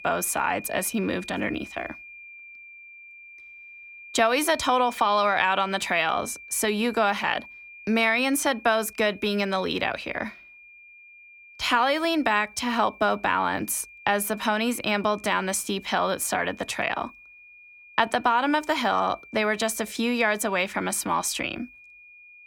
Beau's sides as he moved underneath her. Joey's a total follower out on the trails, so you go ahead marion said bo's good being in the lead out here tally leaned back to help bo balance as the ponies ambled down the steep hill that started the trail at the bottom of the hill they were just a few yards away from a small stream